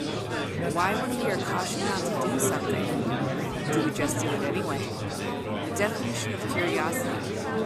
Why, when we are cautioned not to do something, do we just do it anyway? The definition of curiosity,